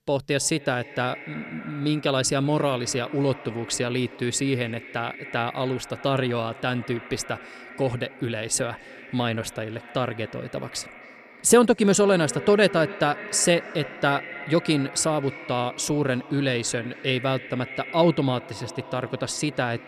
pohtia sitä, että minkälaisia moraalisia ulottuvuuksia liittyy siihen, että tämä alusta tarjoaa tämän tyyppistä kohdeyleisöä mainostajille targetoitavaksi. Se on toki myös olennaista todeta, että se, että jokin saavuttaa suuren yleisön ei välttämättä automaattisesti tarkoita sitä,